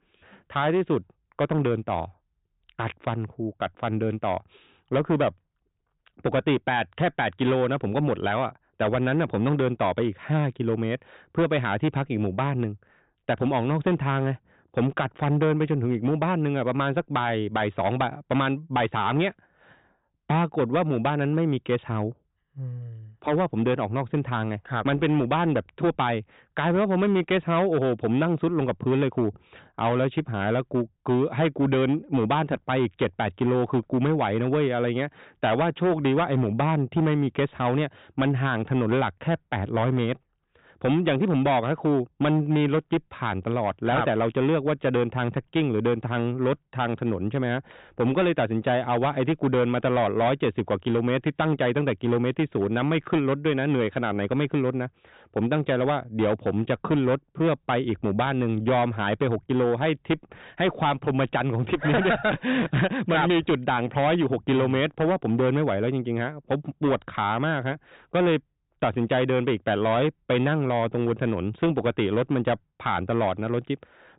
ท้ายที่สุดก็ต้องเดินต่อกัดฟันครูกัดฟันเดินต่อแล้วคือแบบปกติแแค่8ปดกิโลนะผมก็หมดแล้วอ่ะแต่วันนั้นอ่ะผมต้องเดิน ต <and 2 pregunta>. ่อไปอีก5กิโลเมตรเพื่อไปหาที่พักอีกหมู่บ้านหนึ่งแต่ผมออกนอกเส้นทางไงผมกัดฟันเดินไปจนถึงอีกหมู่บ้านหนึ่งอ่ะประมาณสักบ่ายบ่ายสองบ่ประมาณบ่ายสามเนี้ยปรากฏว่าหมู่บ้านนั้นไม่มีเกสเฮาส์เพราะว่าผมเดินออกนอกเส้นทางไงมันเป็นหมู่บ้านแบบทั่วไปกลายเป็นว่าผมไม่มีเกสเฮาส์โอโหผมนั่งซุดลงกับพื้นเลยครูเอาแล้วชิปหายแล้วกูคือให้กูเดินหมู่บ้านถัดไปอีก7-8กิโลคือกูไม่ไหวนะเว้ยอะไรเงี้ยแต่ว่าโชคดีว่าไอ้หมู่บ้านที่ไม่มีเกสเฮาส์เนี่ยมันห่างถนนหลักแค่800เมตรผมอย่างที่ผมบอกครับครูมันมีรถจิปผ่านตลอดแล้วแต่เราจะเลือกว่าจะเดินทางทักกิ้งหรือเดินทางรถทางถนนใช่ไหมฮะผมก็เลยตัดสินใจเอาว่าไอ้ที่กูเดินมาตลอด170กว่ากิโลเมตรที่ตั้งใจตั้งแต่กิโลเมตรที่ศูนย์น้ไม่ขึ้นรถด้วยนะเหนื่อยขนาดไหนก็ไม่ขึ้นรถนะผมตั้งใจแล้วว่าเดี๋ยวผมจะขึ้นรถเพื่อไปอีกหมู่บ้านหนึ่งยอมหายไป6กิโลให้ทิปให้ความพรหมจันย์ของทิปนี้มันมีจุดด่างพร้อยอยู่6กกิโลเมตรเพราะว่าผมเดินไม่ไหวแล้วจริงๆฮะผมปวดขามากฮะก็เลยตัดสินใจเดินไปอีก800ไปนั่งรอตรงบนถนนซึ่งปกติรถมันจะผ่านตลอดนะรถจิบ